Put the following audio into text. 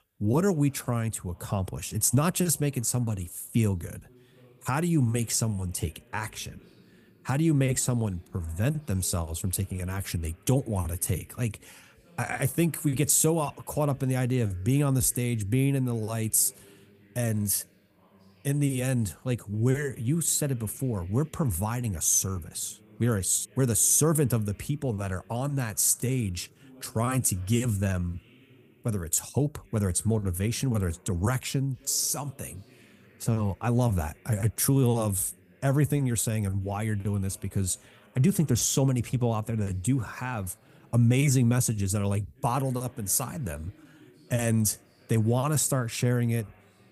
what are we trying to accomplish? It's not just making somebody feel good. How do you make someone take action? How do you make someone prevent themselves from taking an action they don't want to take? Like, I think we get so caught up in the idea of being on the stage, being in the lights. And in the end, like where you said it before, we're providing a service we are a, we're the servant of the people that are on that stage trying to give them whether it's hope whether it's motivation whether it's direction something so i love that I, I truly love everything you're saying and why you're doing this because i do think there's so many people out there that do have amazing messages that are like bottled up inside them and they want to start sharing it